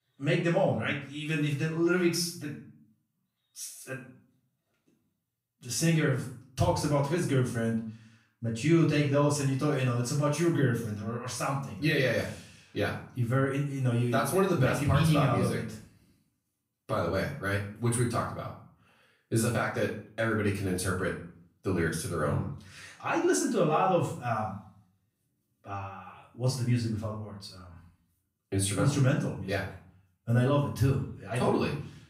Make them own, right? Even if the lyrics the uh, the singer talks about his girlfriend, but you take those and you talk, you know, it's about your girlfriend or, or something. Yeah, right? yeah, yeah, yeah. Yeah. You very you know you that's you one of the best parts about music. Of it. By the way, right? Which we've talked about, is the fact that everybody can interpret the lyrics to their own mm. i listen to a lot of um, uh what's the music without words um instrumental instrumental music yeah. and i love it too I totally